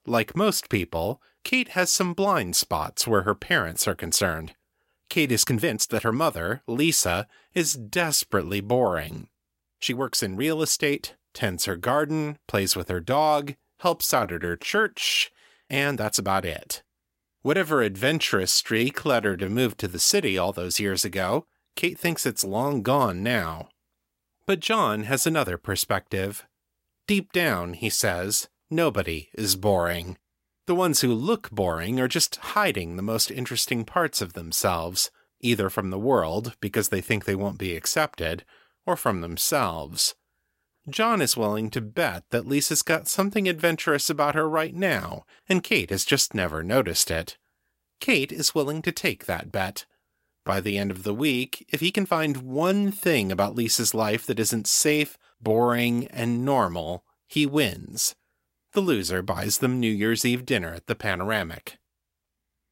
like most people, Kate has some blind spots where her parents are concerned. Kate is convinced that her mother, Lisa, is desperately boring. She works in real estate, tends her garden, plays with her dog, helps out at her church, and that's about it. Whatever adventurous streak led her to move to the city all those years ago, Kate thinks it's long gone now but John has another perspective deep down he says nobody is boring the ones who look boring are just hiding the most interesting parts of themselves either from the world because they think they won't be accepted or from themselves John is willing to bet that Lisa's got something adventurous about her right now and Kate has just never noticed it Kate is willing to take that bet by the end of the week, if he can find one thing about Lisa's life that isn't safe, boring, and normal, he wins. The loser buys them New Year's Eve dinner at the Panoramic.